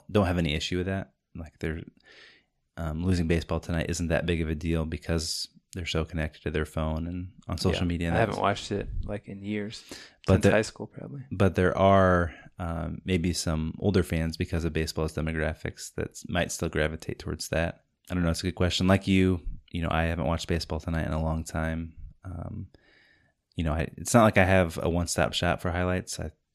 don't have any issue with that like they're um, losing baseball tonight isn't that big of a deal because they're so connected to their phone and on social yeah, media. That's... I haven't watched it like in years but since there, high school, probably. But there are um, maybe some older fans because of baseball's demographics that might still gravitate towards that. I don't know. It's a good question. Like you, you know, I haven't watched baseball tonight in a long time. Um, you know, I, it's not like I have a one-stop shop for highlights. I